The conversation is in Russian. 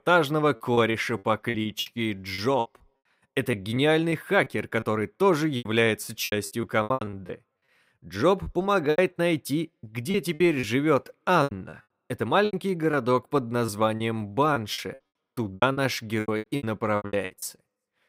кореша по кличке Джоб. Это гениальный хакер, который тоже является частью команды. Джоб помогает найти, где теперь живет Анна, это маленький городок под названием Банши. Туда наш герой и направляется.